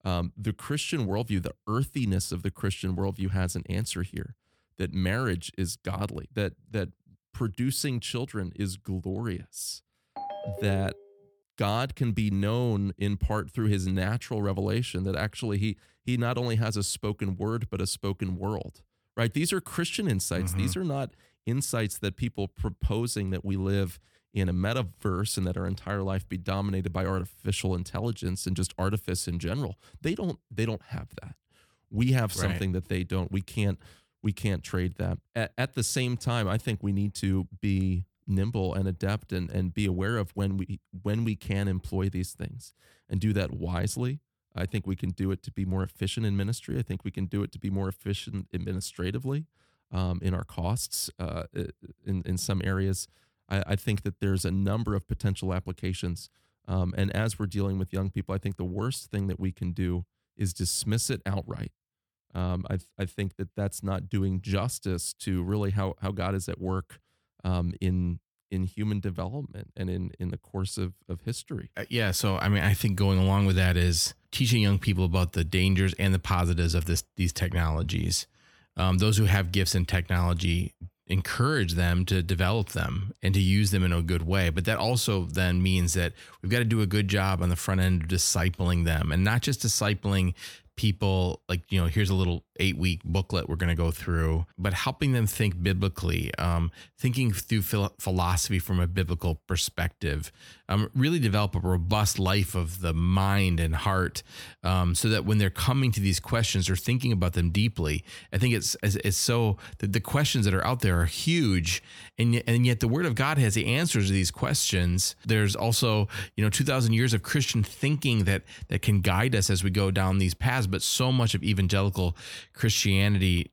Um, the Christian worldview, the earthiness of the Christian worldview, has an answer here: that marriage is godly. That that producing children is glorious that god can be known in part through his natural revelation that actually he he not only has a spoken word but a spoken world right these are christian insights uh-huh. these are not insights that people proposing that we live in a metaverse and that our entire life be dominated by artificial intelligence and just artifice in general they don't they don't have that we have something right. that they don't we can't we can't trade that. At, at the same time, I think we need to be nimble and adept and, and be aware of when we when we can employ these things and do that wisely. I think we can do it to be more efficient in ministry. I think we can do it to be more efficient administratively um, in our costs uh, in, in some areas. I, I think that there's a number of potential applications. Um, and as we're dealing with young people, I think the worst thing that we can do is dismiss it outright. Um, I, th- I think that that's not doing justice to really how, how God is at work um, in in human development and in in the course of, of history. Yeah. So, I mean, I think going along with that is teaching young people about the dangers and the positives of this these technologies. Um, those who have gifts in technology encourage them to develop them and to use them in a good way. But that also then means that we've got to do a good job on the front end of discipling them and not just discipling. People, like, you know, here's a little eight week booklet we're going to go through, but helping them think biblically, um, thinking through philosophy from a biblical perspective, um, really develop a robust life of the mind and heart um, so that when they're coming to these questions or thinking about them deeply. I think it's it's so that the questions that are out there are huge. And yet, and yet the Word of God has the answers to these questions. There's also, you know, 2,000 years of Christian thinking that that can guide us as we go down these paths. But so much of evangelical Christianity